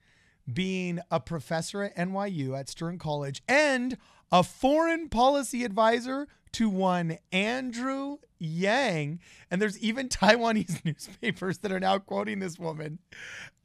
being a professor at NYU at Stern College and a foreign policy advisor to one Andrew Yang. And there's even Taiwanese newspapers that are now quoting this woman.